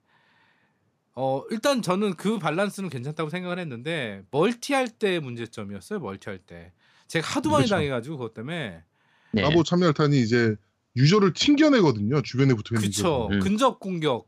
어 일단 저는 그 밸런스는 괜찮다고 생각을 했는데 멀티 할때 문제점이었어요 멀티 할 때. 제가 하드만이 그렇죠. 당해가지고 그것 때문에 네. 라보 참여할 때는 이제 유저를 튕겨내거든요 주변에 붙는 그렇죠. 네. 근접 공격.